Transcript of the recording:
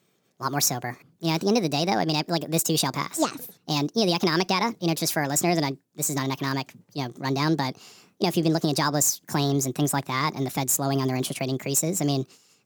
a lot more sober you know at the end of the day though i mean I, like this too shall pass yes and you know the economic data you know just for our listeners and i this is not an economic you know rundown but you know if you've been looking at jobless claims and things like that and the fed slowing on their interest rate increases i mean